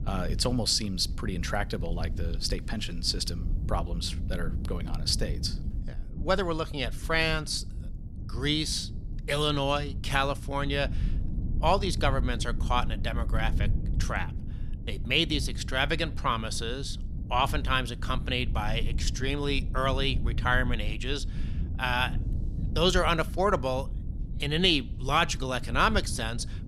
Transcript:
Uh, it almost seems pretty intractable, like the state pension system problems that are going on in states. Yeah. Whether we're looking at France, Greece, Illinois, California, all these governments are caught in a demographic trap. They've made these extravagant promises, oftentimes accompanied by extremely early retirement ages. Uh, those are unaffordable. In any logical economic sense,